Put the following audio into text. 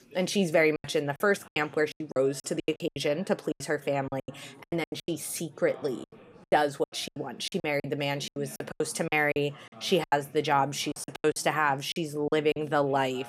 And she's very much in the first camp where she rose to the occasion to please her family. And then she secretly. Does what she wants. She married the man she was supposed to marry. She has the job she's supposed to have. She's living the